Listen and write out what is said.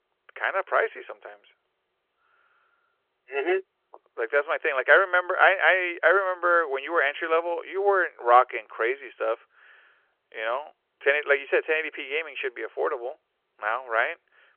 kind of pricey sometimes. Mm-hmm. Like that's my thing. Like I remember, I, I I remember when you were entry level, you weren't rocking crazy stuff. You know, ten like you said, ten eighty p gaming should be affordable now, right?